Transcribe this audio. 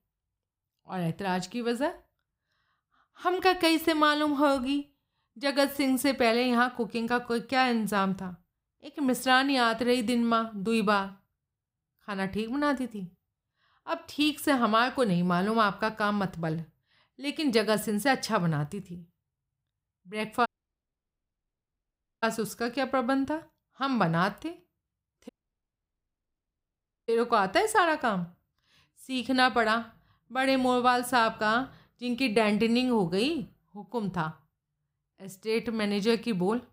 और ऐतराज की वजह हम का कैसे मालूम होगी जगत सिंह से पहले यहाँ कुकिंग का कोई क्या इंतज़ाम था एक मिश्रान याद रही दिन माँ दुई बार खाना ठीक बनाती थी अब ठीक से हमारे को नहीं मालूम आपका काम मतबल लेकिन जगह सिंह से अच्छा बनाती थी ब्रेकफास्ट उसका क्या प्रबंध था हम बनाते तेरे को आता है सारा काम सीखना पड़ा बड़े मोड़वाल साहब का जिनकी डेंटनिंग हो गई हुक्म था एस्टेट मैनेजर की बोल